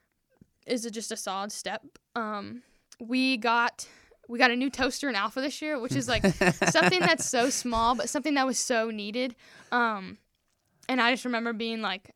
Is it just a solid step? Um, we got. We got a new toaster in Alpha this year, which is like something that's so small but something that was so needed. Um, and I just remember being like,